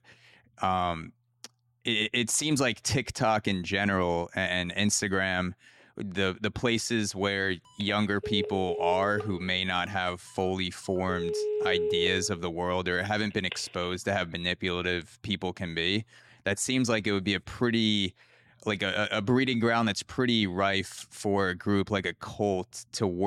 um, it, it seems like TikTok in general and instagram, the the places where younger people are who may not have fully formed ideas of the world or haven't been exposed to how manipulative people can be. That seems like it would be a pretty like a, a breeding ground that's pretty rife for a group, like a cult, to